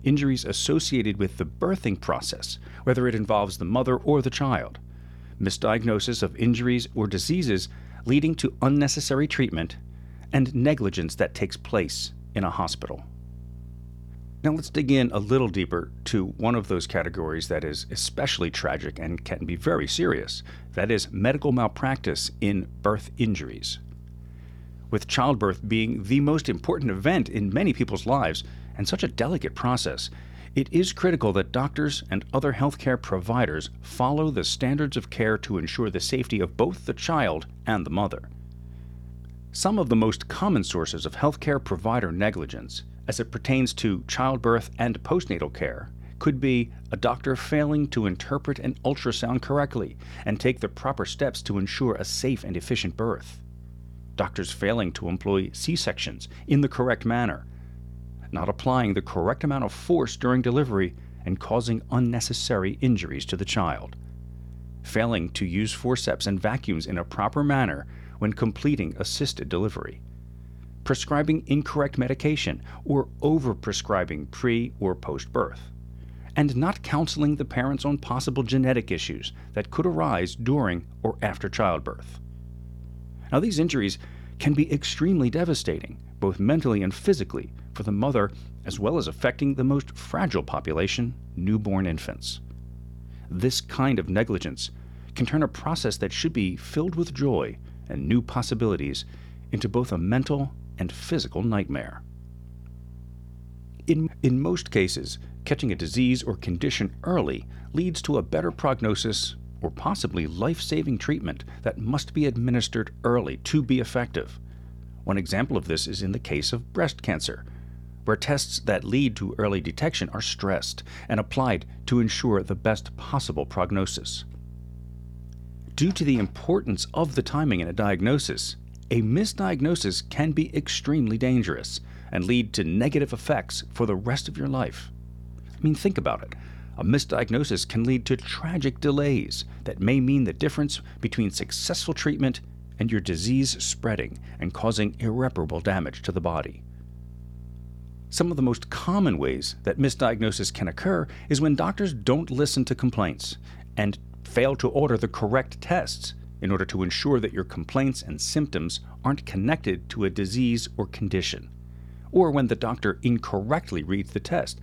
injuries associated with the birthing process, whether it involves the mother or the child, misdiagnosis of injuries or diseases leading to unnecessary treatment, and negligence that takes place in a hospital. now let's dig in a little deeper to one of those categories that is especially tragic and can be very serious, that is medical malpractice in birth injuries. With childbirth being the most important event in many people's lives and such a delicate process, it is critical that doctors and other healthcare providers follow the standards of care to ensure the safety of both the child and the mother. Some of the most common sources of healthcare provider negligence, as it pertains to childbirth and postnatal care, could be a doctor failing to interpret an ultrasound correctly and take the proper steps to ensure a safe and efficient birth. Doctors failing to employ C-sections in the correct manner. Not applying the correct amount of force during delivery and causing unnecessary injuries to the child. Failing to use forceps and vacuums in a proper manner when completing assisted delivery. Prescribing incorrect medication or over-prescribing pre- or post-birth. And not counseling the parents on possible genetic issues that could arise during or after childbirth. Now, these injuries can be extremely devastating, both mentally and physically, for the mother, as well as affecting the most fragile population newborn infants. This kind of negligence can turn a process that should be filled with joy and new possibilities into both a mental and physical nightmare. In, in most cases, catching a disease or condition early leads to a better prognosis. Or possibly life saving treatment that must be administered early to be effective. One example of this is in the case of breast cancer, where tests that lead to early detection are stressed and applied to ensure the best possible prognosis. Due to the importance of the timing in a diagnosis, a misdiagnosis can be extremely dangerous and lead to negative effects for the rest of your life. I mean, think about it. A misdiagnosis can lead to tragic delays that may mean the difference between successful treatment and your disease spreading and causing irreparable damage to the body. Some of the most common ways that misdiagnosis can occur is when doctors don't listen to complaints and fail to order the correct tests in order to ensure that your complaints and symptoms aren't connected to a disease or condition. Or when the doctor incorrectly reads the test